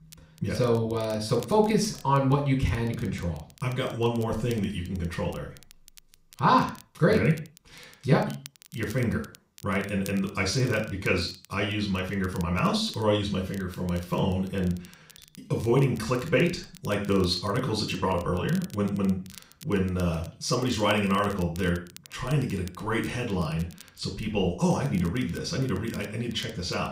yeah. so uh, so focus on what you can control I've got one more thing that you can control Larry. ah great Ready? yep y- your finger right and and i say that because i use my finger for my mouse or i use my finger for my phone and avoiding clickbait like those articles that you brought up earlier when when when uh, somebody's writing an article they're trying to get a great headline so people oh i need to read this i need to read i, I need to check this